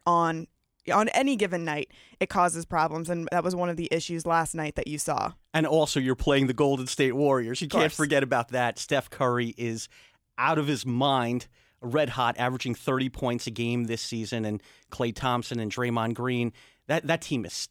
on on any given night it causes problems and that was one of the issues last night that you saw and also you're playing the golden state warriors you can't forget about that steph curry is out of his mind red hot averaging 30 points a game this season and clay thompson and draymond green that that team is